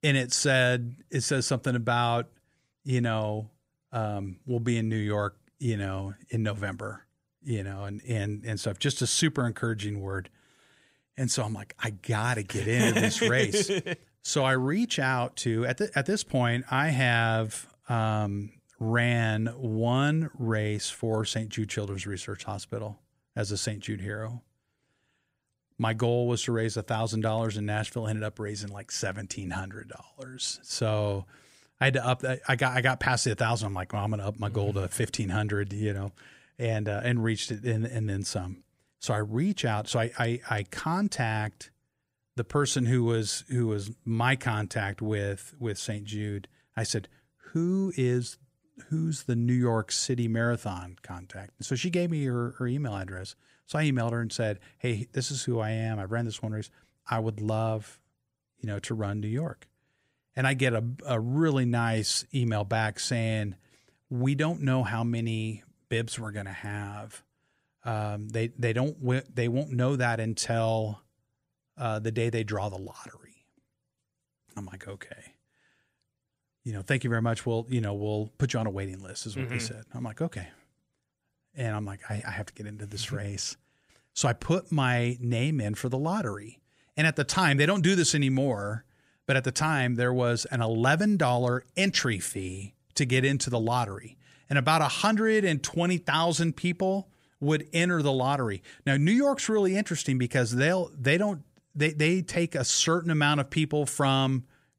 and it said it says something about you know, um, we'll be in New York, you know, in November, you know, and and and stuff. Just a super encouraging word. And so I'm like, I gotta get into this race. so I reach out to at the at this point, I have um ran one race for St. Jude Children's Research Hospital as a St. Jude hero. My goal was to raise a thousand dollars and Nashville ended up raising like seventeen hundred dollars. So I had to up, I got, I got past the 1,000. I'm like, well, I'm going to up my goal mm-hmm. to 1,500, you know, and, uh, and reached it and then in, in, in some. So I reach out. So I, I, I contact the person who was, who was my contact with, with St. Jude. I said, who is who's the New York City Marathon contact? And so she gave me her, her email address. So I emailed her and said, hey, this is who I am. I've ran this one race. I would love, you know, to run New York and i get a, a really nice email back saying we don't know how many bibs we're going to have um, they they don't, w- they won't know that until uh, the day they draw the lottery i'm like okay you know thank you very much we'll you know we'll put you on a waiting list is mm-hmm. what they said i'm like okay and i'm like i, I have to get into this mm-hmm. race so i put my name in for the lottery and at the time they don't do this anymore but at the time, there was an eleven dollar entry fee to get into the lottery, and about hundred and twenty thousand people would enter the lottery. Now, New York's really interesting because they they don't they, they take a certain amount of people from